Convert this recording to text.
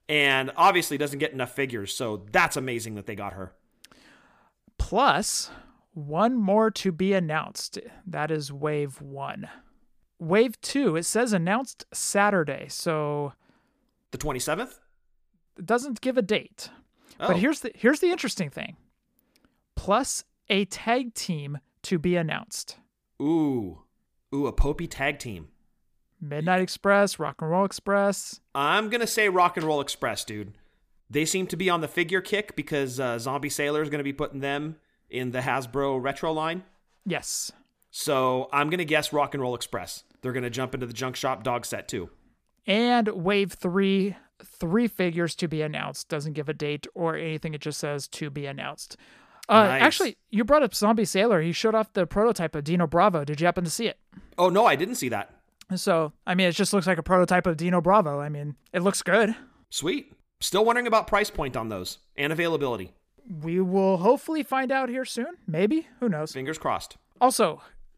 and obviously doesn't get enough figures. So, that's amazing that they got her. Plus, one more to be announced that is wave 1 wave 2 it says announced saturday so the 27th doesn't give a date oh. but here's the here's the interesting thing plus a tag team to be announced ooh ooh a poppy tag team midnight express rock and roll express i'm going to say rock and roll express dude they seem to be on the figure kick because uh, zombie sailor is going to be putting them in the Hasbro retro line? Yes. So I'm going to guess Rock and Roll Express. They're going to jump into the junk shop dog set too. And wave three, three figures to be announced. Doesn't give a date or anything, it just says to be announced. Uh, nice. Actually, you brought up Zombie Sailor. He showed off the prototype of Dino Bravo. Did you happen to see it? Oh, no, I didn't see that. So, I mean, it just looks like a prototype of Dino Bravo. I mean, it looks good. Sweet. Still wondering about price point on those and availability. We will hopefully find out here soon. Maybe. Who knows? Fingers crossed. Also,